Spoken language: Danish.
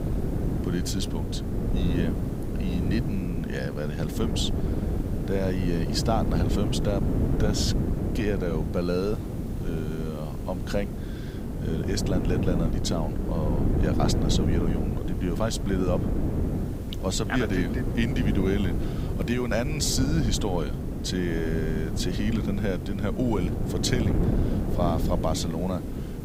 på det tidspunkt i øh, i 19, ja hvad er det 90, Der i øh, i starten af 90, der, der sker der jo ballade øh, omkring øh, Estland, Letland og Litauen og ja resten af sovjetunionen. Og det bliver jo faktisk splittet op. Og så bliver det individuelle. Og det er jo en anden sidehistorie til, til hele den her den her OL-fortælling fra, fra Barcelona.